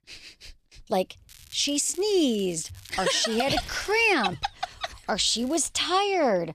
like she sneezed or she had a cramp or she was tired